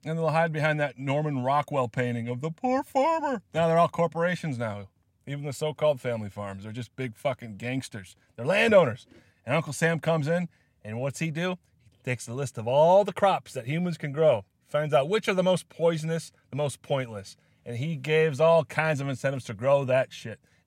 and they'll hide behind that Norman Rockwell painting of the poor farmer. Now they're all corporations now, even the so-called family farms. They're just big fucking gangsters. They're landowners. And Uncle Sam comes in and what's he do? Takes a list of all the crops that humans can grow. Finds out which are the most poisonous, the most pointless. And he gives all kinds of incentives to grow that shit.